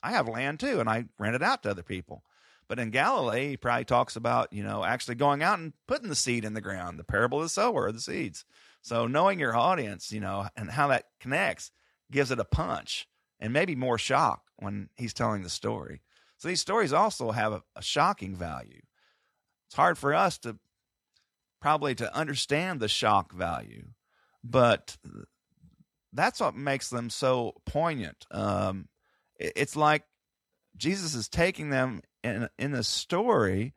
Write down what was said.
I have land too, and I rent it out to other people. But in Galilee he probably talks about, you know, actually going out and putting the seed in the ground. The parable of the sower of the seeds. So knowing your audience, you know, and how that connects. Gives it a punch and maybe more shock when he's telling the story. So these stories also have a, a shocking value. It's hard for us to probably to understand the shock value, but that's what makes them so poignant. Um, it, it's like Jesus is taking them in in the story,